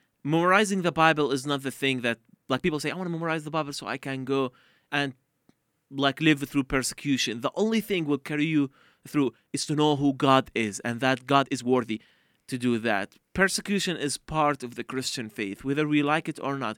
memorizing the bible is not the thing that like people say i want to memorize the bible so i can go and like live through persecution the only thing will carry you through is to know who god is and that god is worthy to do that persecution is part of the christian faith whether we like it or not